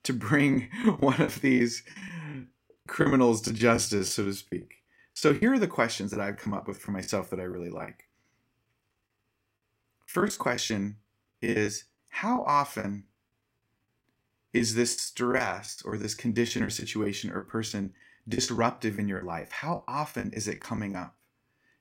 To bring one of these criminals to justice, so to speak. So, here are the questions that I've come up with for myself that I really like. First question is How often is this stress or this condition or situation or person disruptive in your life? How often is it coming up?